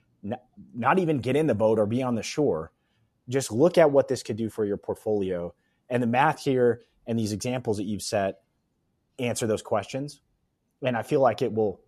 not, not even get in the boat or be on the shore? Just look at what this could do for your portfolio. And the math here and these examples that you've set answer those questions. And I feel like it will